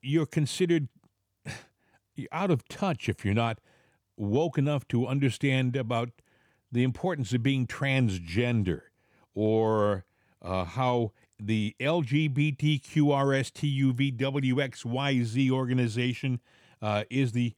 you're considered out of touch if you're not woke enough to understand about the importance of being transgender. Or uh, how the LGBTQRS organization uh, is the